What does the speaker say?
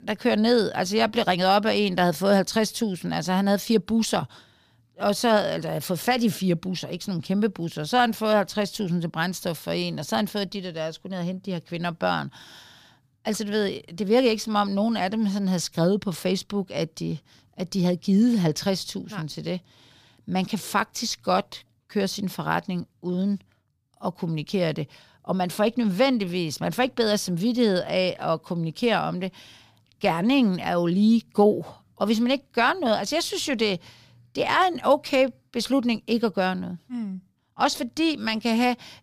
der kører ned... Altså, jeg blev ringet op af en, der havde fået 50.000. Altså, han havde fire busser. Og så altså, jeg havde fået fat i fire busser, ikke sådan nogle kæmpe busser. Så har han fået 50.000 til brændstof for en, og så har han fået de der, der skulle ned og hente de her kvinder og børn. Altså, du ved, det virker ikke som om, nogen af dem sådan havde skrevet på Facebook, at de, at de havde givet 50.000 ja. til det. Man kan faktisk godt kører sin forretning uden at kommunikere det. Og man får ikke nødvendigvis, man får ikke bedre samvittighed af at kommunikere om det. Gerningen er jo lige god. Og hvis man ikke gør noget, altså jeg synes jo, det det er en okay beslutning, ikke at gøre noget. Mm. Også fordi man kan have,